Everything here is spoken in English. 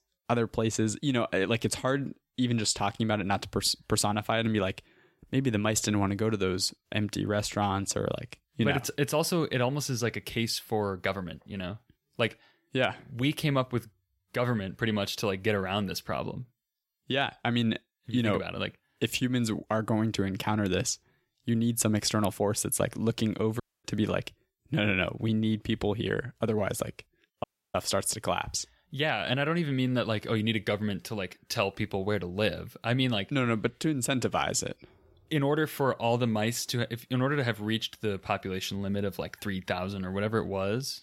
other places. You know, like it's hard even just talking about it not to personify it and be like, maybe the mice didn't want to go to those empty restaurants or like, you but know. it's it's also it almost is like a case for government, you know. Like yeah, we came up with government pretty much to like get around this problem. Yeah, I mean, if you, you know, about it, like if humans are going to encounter this, you need some external force that's like looking over to be like, no, no, no, we need people here otherwise like other stuff starts to collapse. Yeah, and I don't even mean that like oh you need a government to like tell people where to live. I mean like No, no, but to incentivize it in order for all the mice to if, in order to have reached the population limit of like 3000 or whatever it was